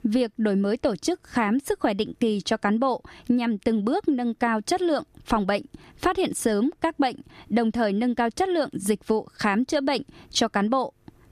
việc đổi mới tổ chức khám sức khỏe định kỳ cho cán bộ nhằm từng bước nâng cao chất lượng phòng bệnh, phát hiện sớm các bệnh, đồng thời nâng cao chất lượng dịch vụ khám chữa bệnh cho cán bộ,